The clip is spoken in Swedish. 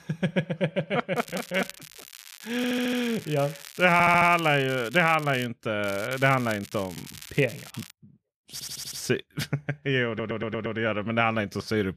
ja. det, handlar ju, det handlar ju inte, det handlar inte om pengar. jo det gör det men det handlar inte om